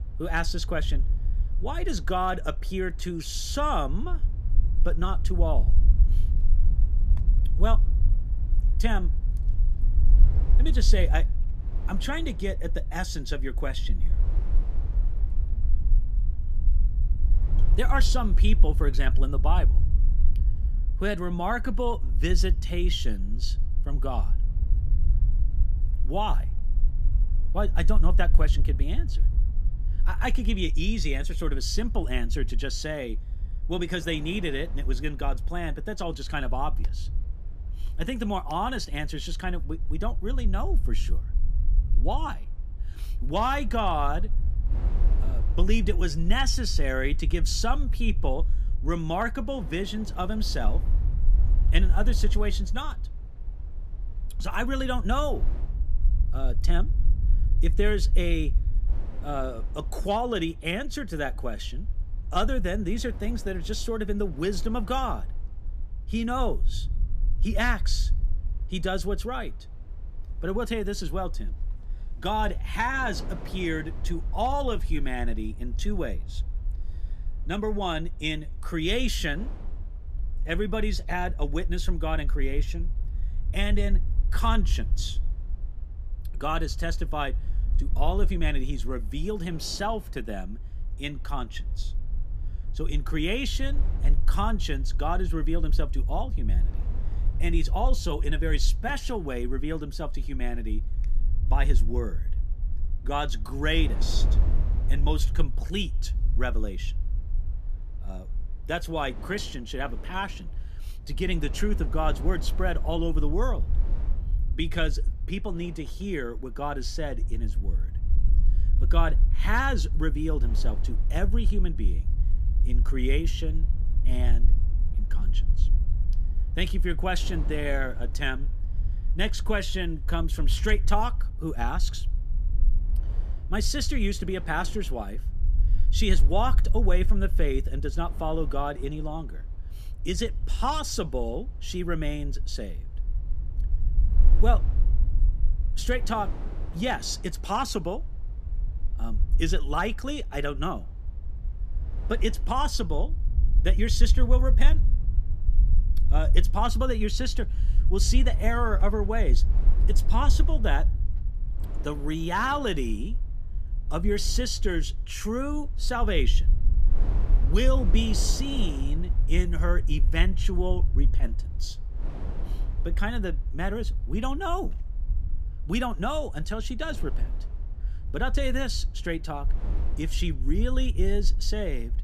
who asked this question, why does God appear to some, but not to all? Well, Tim, let me just say, I, I'm trying to get at the essence of your question here. There are some people, for example, in the Bible who had remarkable visitations from God. Why? Well, I don't know if that question could be answered. I-, I could give you an easy answer, sort of a simple answer to just say, well, because they needed it and it was in God's plan, but that's all just kind of obvious. I think the more honest answer is just kind of, we, we don't really know for sure. Why? Why God? Uh, believed it was necessary to give some people remarkable visions of himself, and in other situations not. So I really don't know, uh, Tim, if there's a uh, a quality answer to that question, other than these are things that are just sort of in the wisdom of God. He knows, he acts, he does what's right. But I will tell you this as well, Tim. God has appeared to all of humanity in two ways. Number one, in creation, everybody's had a witness from God in creation, and in conscience. God has testified to all of humanity. He's revealed himself to them in conscience. So, in creation and conscience, God has revealed himself to all humanity. And he's also, in a very special way, revealed himself to humanity. By his word, God's greatest and most complete revelation. Uh, that's why Christians should have a passion to getting the truth of God's word spread all over the world, because people need to hear what God has said in his word. But God has revealed himself to every human being in creation and in conscience. Thank you for your question, there, Tim. Next question comes from Straight Talk, who asks My sister used to be a pastor's wife. She has walked away from the faith and does not follow God any longer. Is it possible she remains saved? Well, Straight Talk, yes, it's possible. Um, is it likely? I don't know. But it's possible that your sister will repent. Uh, it's possible that your sister will see the error of her ways. It's possible that the reality of your sister's true salvation will be seen in her eventual repentance. But kind of the matter is, we don't know. We don't know until she does repent. But I'll tell you this straight talk if she really is saved,